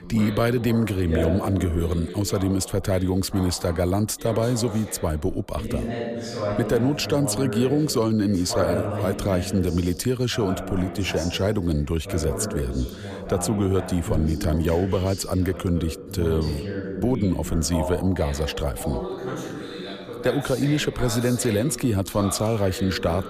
die beide dem Gremium angehören. Außerdem ist Verteidigungsminister Galant dabei sowie zwei Beobachter. Mit der Notstandsregierung sollen in Israel weitreichende militärische und politische Entscheidungen durchgesetzt werden. Dazu gehört die von Netanyahu bereits angekündigte Bodenoffensive im Gazastreifen. Der ukrainische Präsident Zelensky hat von zahlreichen